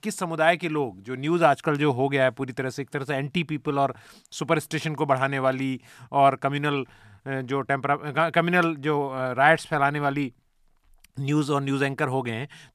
किस समुदाय के लोग जो न्यूज आजकल जो हो गया है पूरी तरह से एक तरह से एंटी पीपल और सुपरस्टिशन को बढ़ाने वाली और कम्युनल जो टेम्परा कम्युनल जो राइट्स फैलाने वाली न्यूज़ और न्यूज़ एंकर हो गए हैं